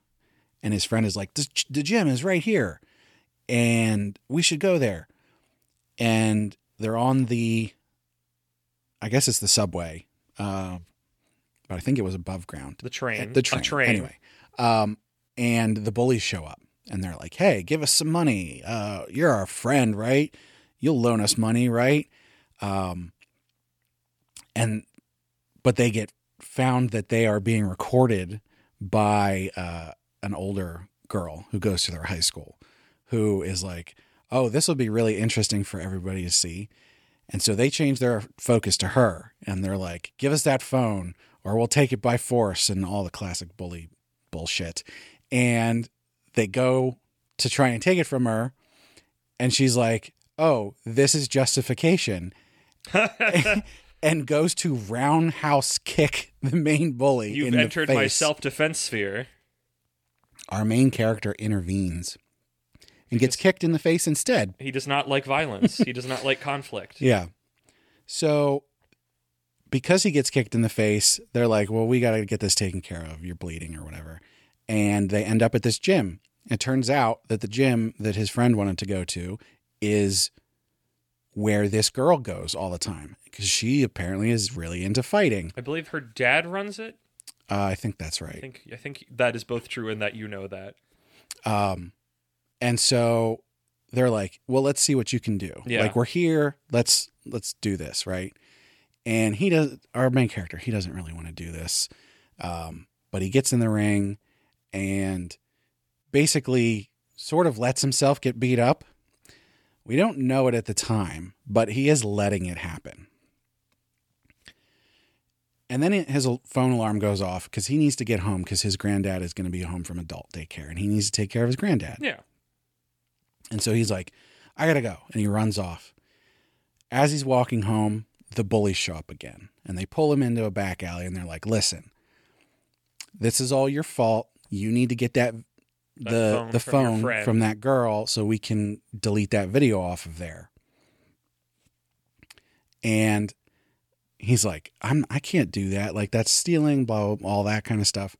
and his friend is like the gym is right here and we should go there and they're on the i guess it's the subway uh, but i think it was above ground the train the train. train anyway um and the bullies show up and they're like hey give us some money uh you're our friend right you'll loan us money right um and but they get found that they are being recorded by uh an older girl who goes to their high school who is like, Oh, this will be really interesting for everybody to see. And so they change their focus to her and they're like, Give us that phone or we'll take it by force and all the classic bully bullshit. And they go to try and take it from her. And she's like, Oh, this is justification. and goes to roundhouse kick the main bully. You've in the entered face. my self defense sphere. Our main character intervenes and he gets just, kicked in the face instead. He does not like violence. he does not like conflict. Yeah. So, because he gets kicked in the face, they're like, well, we got to get this taken care of. You're bleeding or whatever. And they end up at this gym. It turns out that the gym that his friend wanted to go to is where this girl goes all the time because she apparently is really into fighting. I believe her dad runs it. Uh, i think that's right i think, I think that is both true and that you know that um, and so they're like well let's see what you can do yeah. like we're here let's let's do this right and he does our main character he doesn't really want to do this um, but he gets in the ring and basically sort of lets himself get beat up we don't know it at the time but he is letting it happen and then his phone alarm goes off because he needs to get home because his granddad is going to be home from adult daycare and he needs to take care of his granddad. Yeah. And so he's like, "I gotta go," and he runs off. As he's walking home, the bullies show up again and they pull him into a back alley and they're like, "Listen, this is all your fault. You need to get that the the phone, the from, phone from that girl so we can delete that video off of there." And. He's like, I'm, I can't do that. Like, that's stealing, blah, blah, all that kind of stuff.